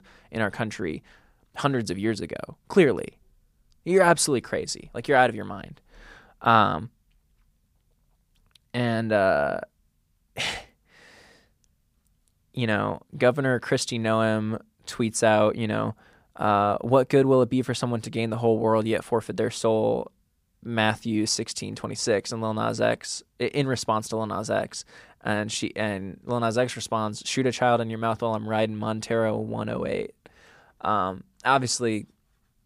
in our country hundreds of years ago clearly you're absolutely crazy like you're out of your mind um, and uh You know, Governor Christy Noem tweets out, you know, uh, what good will it be for someone to gain the whole world yet forfeit their soul? Matthew 1626 and Lil Nas X in response to Lil Nas X, and she and Lil Nas X responds, shoot a child in your mouth while I'm riding Montero 108. Um, obviously,